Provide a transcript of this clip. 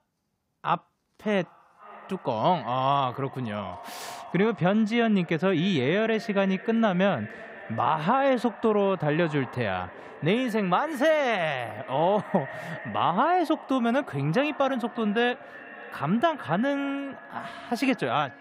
앞에 뚜껑. 아 그렇군요. 그리고 변지현 님께서 이 예열의 시간이 끝나면 마하의 속도로 달려줄 테야. 내 인생 만세! 어 마하의 속도면은 굉장히 빠른 속도인데 감당 가능하시겠죠. 아